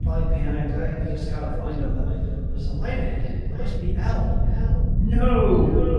panicked. I just got to find him. Uh, there's a light ahead. It must be Al. No,